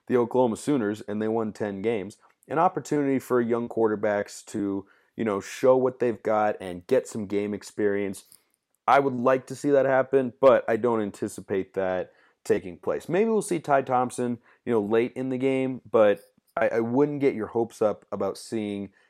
the Oklahoma Sooners, and they won 10 games. An opportunity for young quarterbacks to, you know, show what they've got and get some game experience. I would like to see that happen, but I don't anticipate that taking place. Maybe we'll see Ty Thompson, you know, late in the game, but I, I wouldn't get your hopes up about seeing